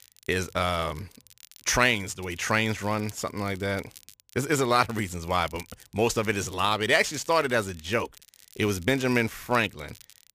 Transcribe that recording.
is um, trains. The way trains run, something like that. There's a lot of reasons why, but most of it is lobby. It actually started as a joke. It was Benjamin Franklin.